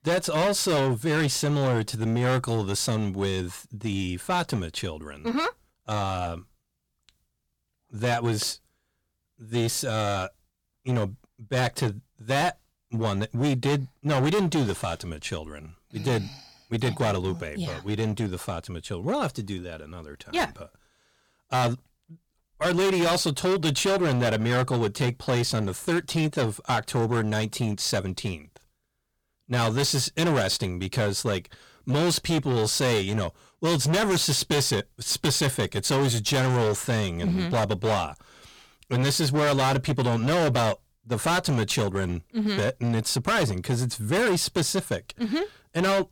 That's also very similar to the miracle of the sun with the Fatima children. Mm-hmm. Uh, that was this, uh, you know, back to that one that we did. No, we didn't do the Fatima children. We did, we did Guadalupe, yeah. but we didn't do the Fatima children. We'll have to do that another time. Yeah, but, uh, our lady also told the children that a miracle would take place on the 13th of october 1917 now this is interesting because like most people will say you know well it's never specific it's always a general thing and mm-hmm. blah blah blah and this is where a lot of people don't know about the fatima children mm-hmm. bit and it's surprising because it's very specific mm-hmm. and i'll